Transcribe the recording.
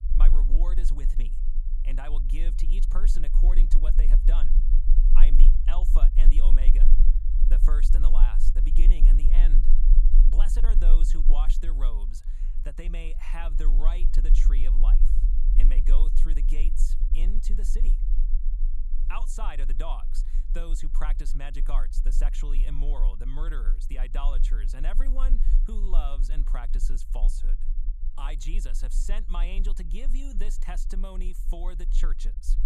my reward is with me. And I will give to each person according to what they have done. I am the Alpha and the Omega, the first and the last, the beginning and the end. Blessed are those who wash their robes, that they may have the right to the tree of life, and may go through the gates into the city. Outside are the dogs, those who practice magic arts, the sexually immoral, the murderers, the idolaters, and everyone who loves and practices falsehood. I, Jesus, have sent my angel to give you this testimony for the churches.